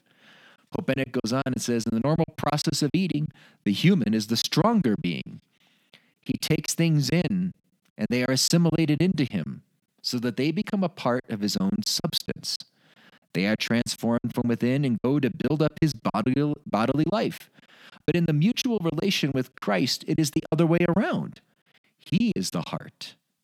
pope benedict goes on and says in the normal process of eating the human is the stronger being he takes things in and they are assimilated into him so that they become a part of his own substance they are transformed from within and go to build up his bodily life but in the mutual relation with christ it is the other way around he is the heart